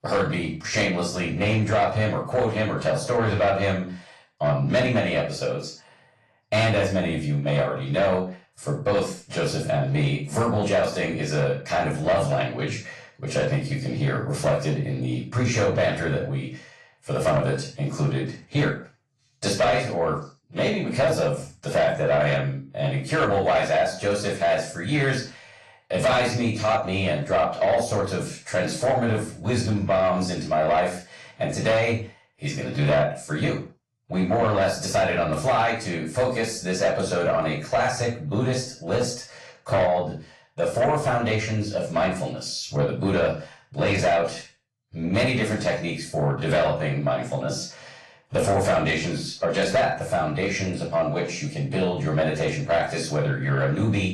heard me shamelessly name drop him, or quote him, or tell stories about him on many, many episodes. And as many of you may already know, for both Joseph and me, verbal jousting is a kind of love language, which I think you can hear reflected in the pre show banter that we, for the fun of it, included here. Despite, or maybe because of the fact that I am an incurable wise ass, Joseph has for years advised me, taught me, and dropped all sorts of transformative wisdom bombs into my life. And today, he's going to do that for you. We more or less decided on the fly to focus this episode on a classic Buddhist list called The Four Foundations of Mindfulness, where the Buddha lays out many different techniques for developing mindfulness. The four foundations are just that the foundations upon which you can build your meditation practice, whether you're a newbie